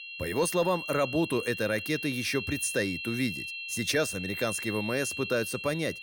По его словам, работу этой ракеты еще предстоит увидеть. Сейчас американские ВМС пытаются